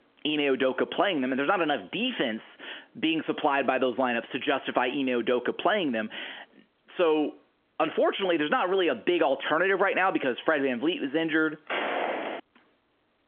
Ime Doka playing them. And there's not enough defense being supplied by those lineups to justify Ime Doka playing them. So Unfortunately, there's not really a big alternative right now because Fred Van Vliet was injured.